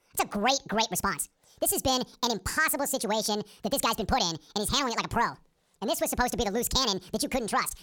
That's a great, great response. This has been an impossible situation that this guy's been put in, and he's handling it like a pro. And this was supposed to be the loose cannon that you couldn't trust